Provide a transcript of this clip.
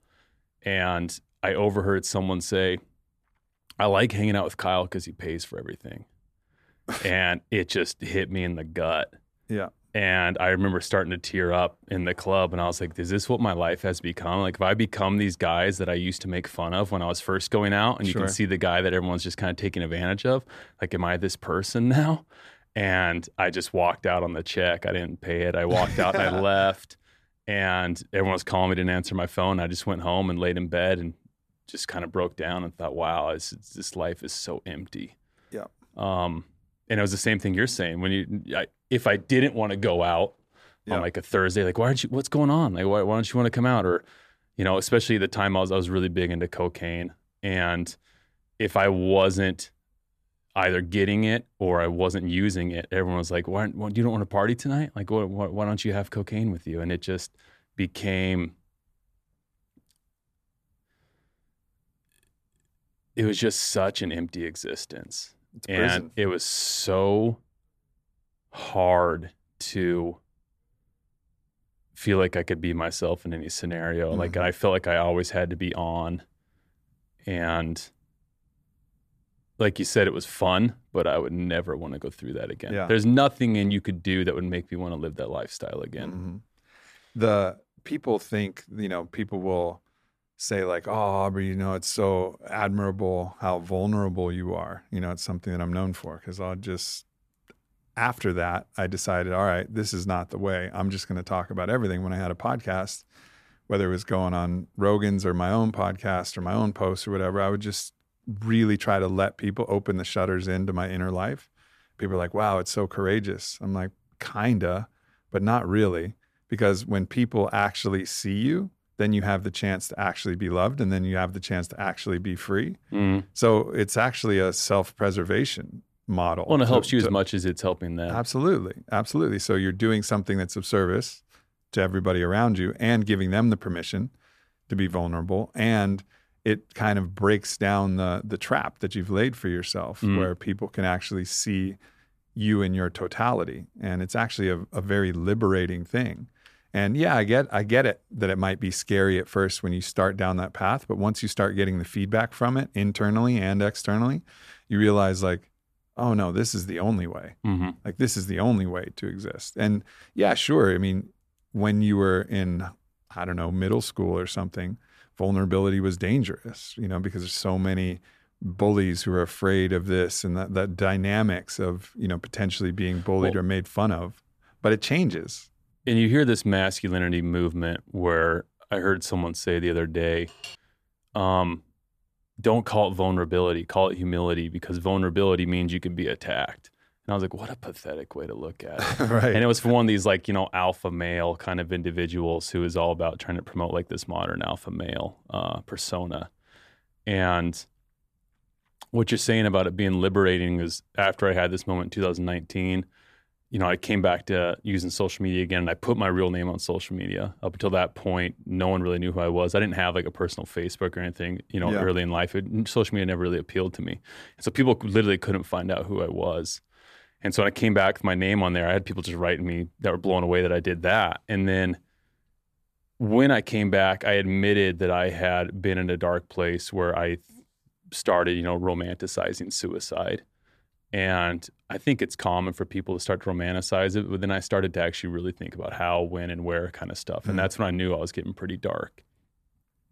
and i overheard someone say i like hanging out with kyle because he pays for everything and it just hit me in the gut yeah and I remember starting to tear up in the club, and I was like, "Is this what my life has become? Like, if I become these guys that I used to make fun of when I was first going out, and sure. you can see the guy that everyone's just kind of taking advantage of, like, am I this person now?" And I just walked out on the check; I didn't pay it. I walked out yeah. and I left, and everyone was calling me. Didn't answer my phone. I just went home and laid in bed and just kind of broke down and thought, "Wow, this, this life is so empty." Yeah. Um, and it was the same thing you're saying when you. I, if I didn't want to go out yeah. on like a Thursday like why aren't you what's going on like why, why don't you want to come out or you know especially the time I was I was really big into cocaine, and if I wasn't either getting it or I wasn't using it, everyone was like why't why, you don't want to party tonight like why, why don't you have cocaine with you And it just became it was just such an empty existence it's and prison. it was so. Hard to feel like I could be myself in any scenario. Like, mm-hmm. and I felt like I always had to be on. And, like you said, it was fun, but I would never want to go through that again. Yeah. There's nothing in you could do that would make me want to live that lifestyle again. Mm-hmm. The people think, you know, people will say, like, oh, Aubrey, you know, it's so admirable how vulnerable you are. You know, it's something that I'm known for because I'll just after that i decided all right this is not the way i'm just going to talk about everything when i had a podcast whether it was going on rogans or my own podcast or my own post or whatever i would just really try to let people open the shutters into my inner life people are like wow it's so courageous i'm like kinda but not really because when people actually see you then you have the chance to actually be loved and then you have the chance to actually be free mm. so it's actually a self-preservation Model. Well, and it helps to, you to, as much as it's helping them. Absolutely, absolutely. So you're doing something that's of service to everybody around you, and giving them the permission to be vulnerable. And it kind of breaks down the the trap that you've laid for yourself, mm. where people can actually see you in your totality. And it's actually a, a very liberating thing. And yeah, I get I get it that it might be scary at first when you start down that path, but once you start getting the feedback from it internally and externally, you realize like. Oh no, this is the only way. Mm-hmm. Like, this is the only way to exist. And yeah, sure. I mean, when you were in, I don't know, middle school or something, vulnerability was dangerous, you know, because there's so many bullies who are afraid of this and that the dynamics of, you know, potentially being bullied well, or made fun of, but it changes. And you hear this masculinity movement where I heard someone say the other day, um, don't call it vulnerability, call it humility because vulnerability means you can be attacked. And I was like, what a pathetic way to look at it. right. And it was for one of these, like, you know, alpha male kind of individuals who is all about trying to promote, like, this modern alpha male uh, persona. And what you're saying about it being liberating is after I had this moment in 2019 you know i came back to using social media again and i put my real name on social media up until that point no one really knew who i was i didn't have like a personal facebook or anything you know yeah. early in life it, social media never really appealed to me and so people literally couldn't find out who i was and so when i came back with my name on there i had people just writing me that were blown away that i did that and then when i came back i admitted that i had been in a dark place where i started you know romanticizing suicide and I think it's common for people to start to romanticize it, but then I started to actually really think about how, when, and where kind of stuff. And that's when I knew I was getting pretty dark.